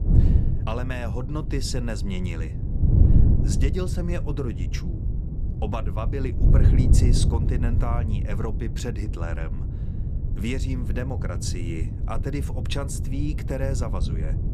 Ale mé hodnoty se nezměnily. Zděděl jsem je od rodičů. Oba dva byli uprchlíci z kontinentální Evropy před Hitlerem. Věřím v demokracii, a tedy v občanství, které zavazuje.